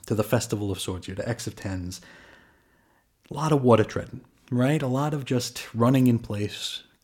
to the festival of swords here to x of tens a lot of water treading. Right, a lot of just running in place,